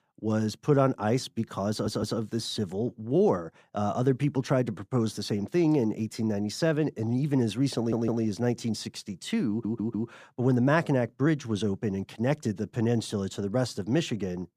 Was put on ice because of the Civil War. Uh, other people tried to propose the same thing in 1897 and even as recently as 1962. But when the Mackinac Bridge was open and connected the peninsula to the rest of Michigan,